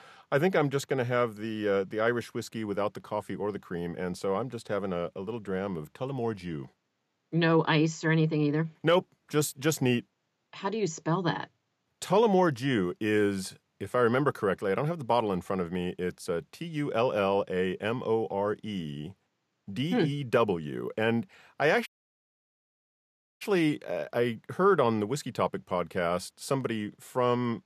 i think i'm just going to have the, uh, the irish whiskey without the coffee or the cream and so i'm just having a, a little dram of tullamore jew no ice or anything either nope just just neat how do you spell that tullamore jew is if i remember correctly i don't have the bottle in front of me it's a t-u-l-l-a-m-o-r-e DEW hmm. and I actually uh, I heard on the whiskey topic podcast somebody from